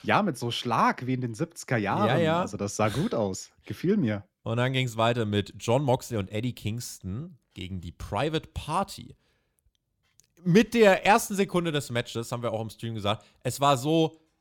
Ja, mit so Schlag wie in den 70er Jahren. Ja, ja. Also das sah gut aus, gefiel mir. Und dann ging es weiter mit John Moxley und Eddie Kingston gegen die Private Party. Mit der ersten Sekunde des Matches, haben wir auch im Stream gesagt, es war so...